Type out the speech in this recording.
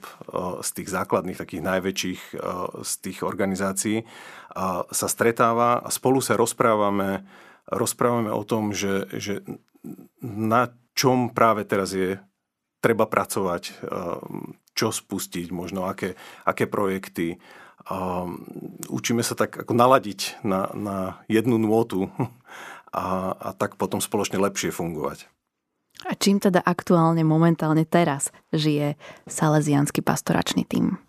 z tých základných, takých najväčších z tých organizácií sa stretáva a spolu sa rozprávame Rozprávame o tom, že, že na čom práve teraz je treba pracovať, čo spustiť, možno aké, aké projekty. Učíme sa tak ako naladiť na, na jednu nôtu a, a tak potom spoločne lepšie fungovať. A čím teda aktuálne, momentálne teraz žije saleziánsky pastoračný tým?